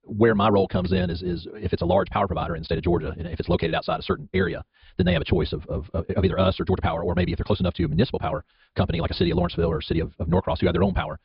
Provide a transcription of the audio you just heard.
where my role comes in is, is if it's a large power provider in the state of Georgia, and if it's located outside a certain area, then they have a choice of, of, of, of either us or Georgia power, or maybe if they're close enough to municipal power company like a city of lawrenceville or city of of norcross who have their own power